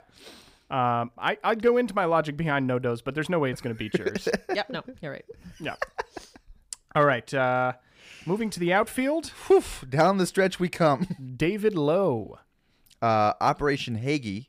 Um I, I'd go into my logic behind no dos, but there's no way it's gonna beat yours. yep, no, you're right. Yep. Yeah. All right, uh Moving to the outfield. Whew, down the stretch we come. David Lowe. Uh, Operation Hagee